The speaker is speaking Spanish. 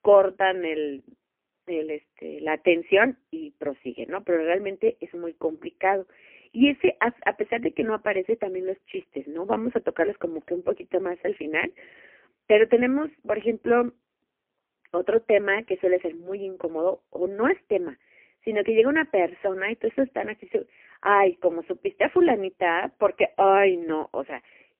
cortan el el, este, la atención y prosigue, ¿no? Pero realmente es muy complicado. Y ese, a, a pesar de que no aparece también los chistes, ¿no? Vamos a tocarlos como que un poquito más al final. Pero tenemos, por ejemplo, otro tema que suele ser muy incómodo, o no es tema, sino que llega una persona y todos están aquí, se, ay, como supiste a fulanita, porque, ay, no, o sea,